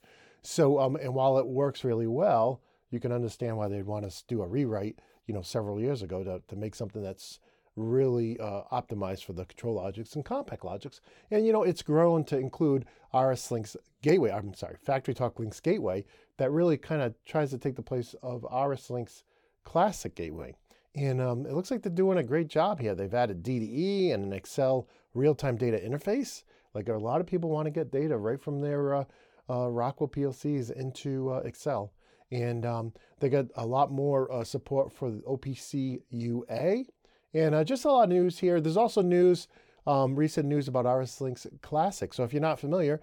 So, um, and while it works really well, you can understand why they'd want us to do a rewrite, you know, several years ago to, to make something that's. Really uh, optimized for the control logics and compact logics. And you know, it's grown to include RS Links gateway. I'm sorry, Factory Talk Links gateway that really kind of tries to take the place of RS Links classic gateway. And um, it looks like they're doing a great job here. They've added DDE and an Excel real time data interface. Like a lot of people want to get data right from their uh, uh, Rockwell PLCs into uh, Excel. And um, they got a lot more uh, support for the OPC UA. And uh, just a lot of news here. There's also news, um, recent news about RS Links Classic. So, if you're not familiar,